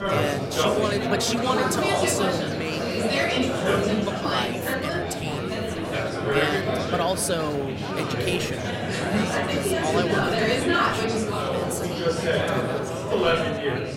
and um. she wanted but she wanted to also make home life entertaining and but also educational right because all i wanted to do was watch the muppets and play nintendo all day